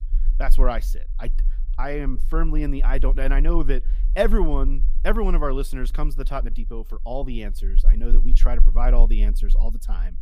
That's where I sit. I I am firmly in the I don't and I know that everyone everyone of our listeners comes to the Tottenham Depot for all the answers. I know that we try to provide all the answers all the time.